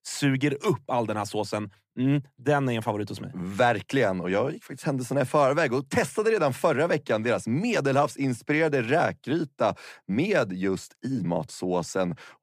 suger upp all den här såsen, mm, den är en favorit hos mig. Verkligen. Och Jag gick faktiskt händelserna i förväg och testade redan förra veckan deras medelhavsinspirerade räkryta med just i matsåsen.